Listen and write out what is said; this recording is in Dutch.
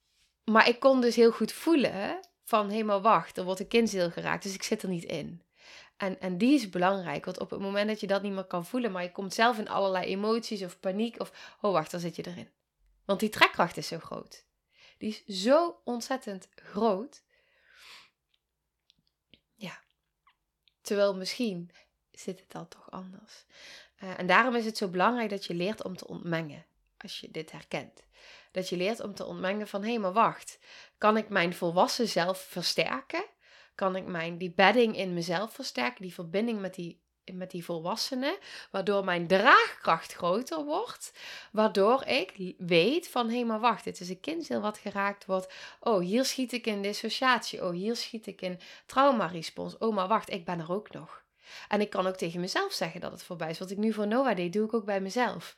Maar ik kon dus heel goed voelen van, hé, maar wacht, er wordt een kinzeel geraakt, dus ik zit er niet in. En, en die is belangrijk, want op het moment dat je dat niet meer kan voelen, maar je komt zelf in allerlei emoties of paniek of, oh, wacht, dan zit je erin. Want die trekkracht is zo groot. Die is zo ontzettend groot. Ja, terwijl misschien zit het dan toch anders. En daarom is het zo belangrijk dat je leert om te ontmengen als je dit herkent. Dat je leert om te ontmengen van hé hey, maar wacht, kan ik mijn volwassen zelf versterken? Kan ik mijn die bedding in mezelf versterken? Die verbinding met die, met die volwassenen. Waardoor mijn draagkracht groter wordt. Waardoor ik weet van hé, hey, maar wacht, het is een kindsel wat geraakt wordt. Oh hier schiet ik in dissociatie. Oh, hier schiet ik in trauma respons. Oh, maar wacht, ik ben er ook nog. En ik kan ook tegen mezelf zeggen dat het voorbij is, wat ik nu voor Noah deed, doe ik ook bij mezelf.